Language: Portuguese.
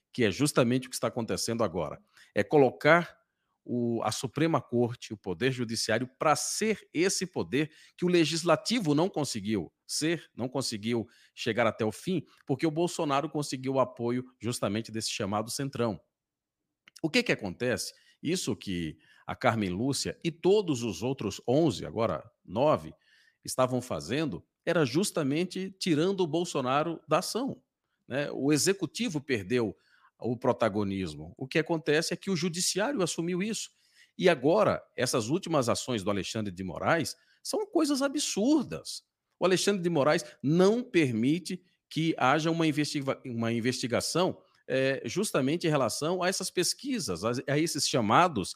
que é justamente o que está acontecendo agora: é colocar. O, a Suprema Corte, o Poder Judiciário, para ser esse poder que o legislativo não conseguiu ser, não conseguiu chegar até o fim, porque o Bolsonaro conseguiu o apoio justamente desse chamado Centrão. O que, que acontece? Isso que a Carmen Lúcia e todos os outros 11, agora 9, estavam fazendo era justamente tirando o Bolsonaro da ação. Né? O executivo perdeu. O protagonismo. O que acontece é que o judiciário assumiu isso. E agora, essas últimas ações do Alexandre de Moraes são coisas absurdas. O Alexandre de Moraes não permite que haja uma investigação justamente em relação a essas pesquisas, a esses chamados